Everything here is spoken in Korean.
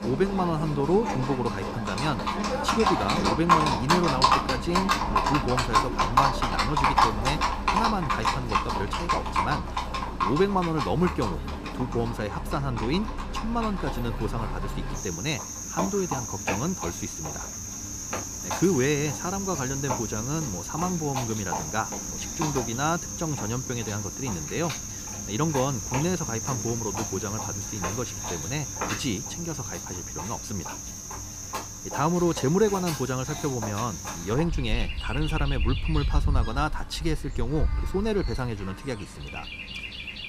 500만원 한도로 중복으로 가입한다면 치료비가 500만원 이내로 나올 때까지는 두 보험사에서 반반씩 나눠주기 때문에 하나만 가입하는 것과 별 차이가 없지만 500만 원을 넘을 경우 이두 보험사의 합산 한도인 1000만 원까지는 보상을 받을 수 있기 때문에 한도에 대한 걱정은 덜수 있습니다. 그 외에 사람과 관련된 보장은 뭐 사망보험금이라든가 뭐 식중독이나 특정 전염병에 대한 것들이 있는데요. 이런 건 국내에서 가입한 보험으로도 보장을 받을 수 있는 것이기 때문에 굳이 챙겨서 가입하실 필요는 없습니다. 다음으로 재물에 관한 보장을 살펴보면 여행 중에 다른 사람의 물품을 파손하거나 다치게 했을 경우 그 손해를 배상해 주는 특약이 있습니다.